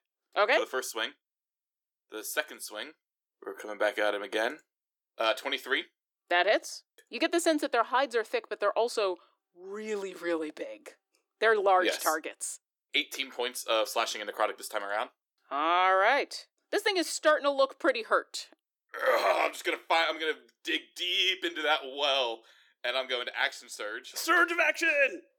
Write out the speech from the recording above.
Okay. For the first swing. The second swing. We're coming back at him again. Uh, 23. That hits. You get the sense that their hides are thick, but they're also really, really big. They're large yes. targets. 18 points of slashing and necrotic this time around. All right. This thing is starting to look pretty hurt. Ugh, i'm just gonna fight i'm gonna dig deep into that well and i'm going to action surge a surge of action